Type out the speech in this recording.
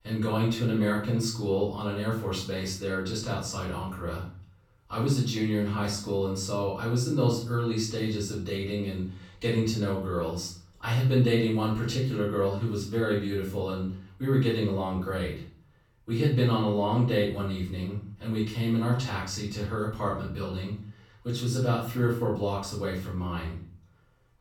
and going to an American school on an air force base there just outside Ankara. I was a junior in high school and so I was in those early stages of dating and getting to know girls. I had been dating one particular girl who was very beautiful, and we were getting along great. We had been on a long date one evening, and we came in our taxi to her apartment building, which was about three or four blocks away from mine.